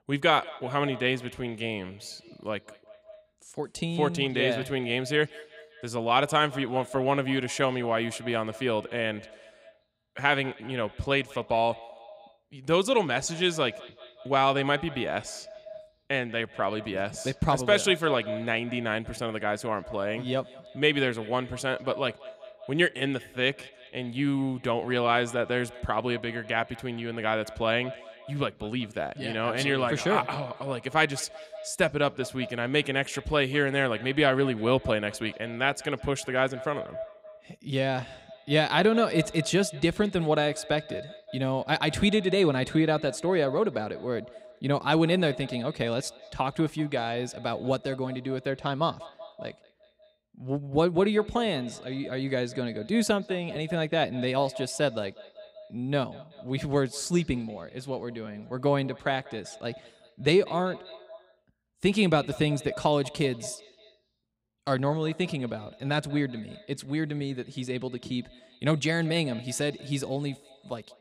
We've got well, how many days between games? Like 14, 14 days yeah. between games here. There's a lot of time for you, for one of you to show me why you should be on the field. And having you know played football, those little messages like wow, they might be BS, and they probably BS. They probably especially are. for like ninety nine percent of the guys who aren't playing. Yep. Maybe there's a one percent, but like when you're in the thick and you don't realize that there's probably a bigger gap between you and the guy that's playing. You like believe that, yeah, you know, absolutely. and you're like, For sure. oh, oh, oh, like if I just step it up this week and I make an extra play here and there, like maybe I really will play next week, and that's gonna push the guys in front of them. Yeah, yeah, I don't know. It's it's just different than what I expected. You know, I, I tweeted today when I tweeted out that story I wrote about it, where it, you know I went in there thinking, okay, let's talk to a few guys about what they're going to do with their time off. Like, w- what what are your plans? Are you are you guys going to go do something, anything like that? And they all just said like. No, we were sleeping more is what we're doing. We're going to practice. Like they aren't thinking about the things that college kids are normally thinking about. And that's weird to me. It's weird to me that he's able to keep you know, Jaron Mangum, he said he's only like